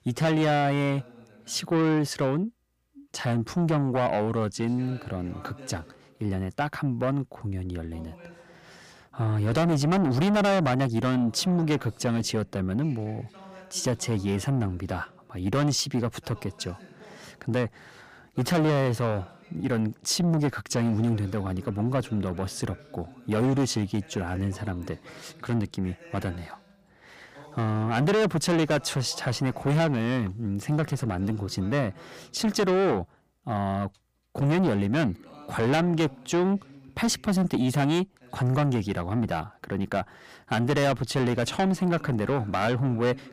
이탈리아의 시골스러운 자연 풍경과 어우러진 그런 극장 일년에 딱한번 공연이 열리는 어, 여담이지만 우리나라에 만약 이런 침묵의 극장을 지었다면은 뭐. 지자체 예산 낭비다. 막 이런 시비가 붙었겠죠. 그런데 이탈리아에서 이런 침묵의 극장이 운영된다고 하니까 뭔가 좀더 멋스럽고 여유를 즐길 줄 아는 사람들 그런 느낌이 와닿네요. 어, 안드레아 보첼리가 자신의 고향을 생각해서 만든 곳인데 실제로 어, 공연이 열리면 관람객 중80% 이상이 관광객이라고 합니다. 그러니까 안드레아 보첼리가 처음 생각한 대로 마을 홍보에